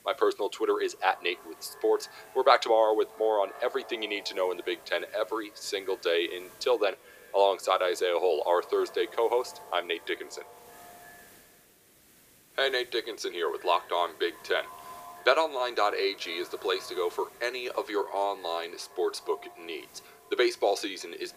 My personal Twitter is at Nate with Sports. We're back tomorrow with more on everything you need to know in the Big Ten every single day. Until then, alongside Isaiah Hole, our Thursday co host, I'm Nate Dickinson. Hey, Nate Dickinson here with Locked On Big Ten. BetOnline.ag is the place to go for any of your online sportsbook needs. The baseball season is